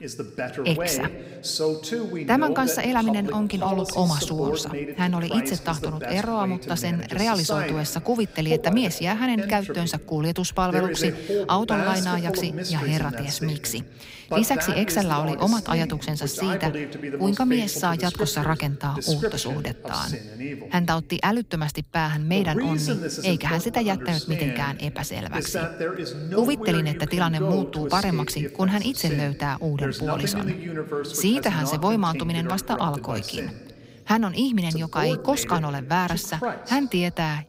Eksä. Tämän kanssa eläminen onkin ollut oma suonsa. Hän oli itse tahtonut eroa, mutta sen realisoituessa kuvitteli, että mies jää hänen käyttöönsä kuljetuspalveluksi, auton lainaajaksi ja herraties miksi. Lisäksi Eksällä oli omat ajatuksensa siitä, kuinka mies saa jatkossa rakentaa uutta suhdettaan. Hän tautti älyttömästi päähän meidän onni, eikä hän sitä jättänyt mitenkään epäselväksi. Kuvittelin, että tilanne muuttuu paremmaksi, kun hän itse löytää uuden puolison. Siitähän se voimaantuminen vasta alkoikin. Hän on ihminen, joka ei koskaan ole väärässä, hän tietää